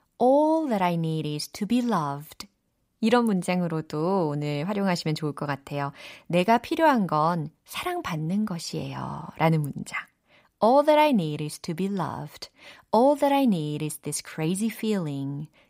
All that I need is to be loved. 이런 문장으로도 오늘 활용하시면 좋을 것 같아요. 내가 필요한 건 사랑받는 것이에요. 라는 문장. All that I need is to be loved. All that I need is this crazy feeling.